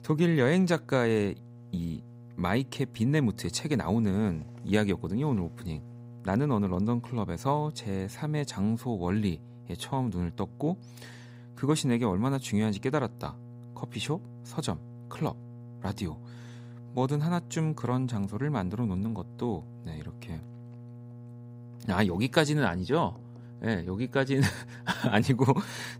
독일 여행작가의 이마이케 빈네무트의 책에 나오는 이야기였거든요, 오늘 오프닝. 나는 어느 런던 클럽에서 제 3의 장소 원리에 처음 눈을 떴고, 그것이 내게 얼마나 중요한지 깨달았다. 커피숍, 서점, 클럽, 라디오. 뭐든 하나쯤 그런 장소를 만들어 놓는 것도, 네, 이렇게. 아, 여기까지는 아니죠? 예, 네, 여기까지는 아니고,